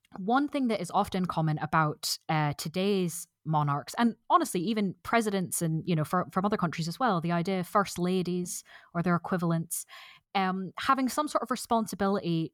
one thing that is often common about uh, today's monarchs and honestly even presidents and you know from, from other countries as well the idea of first ladies or their equivalents um, having some sort of responsibility